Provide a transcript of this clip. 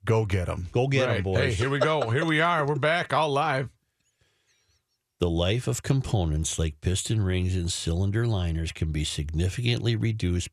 Go get them. Go get them, right. boys. Hey, here we go. Here we are. We're back all live. The life of components like piston rings and cylinder liners can be significantly reduced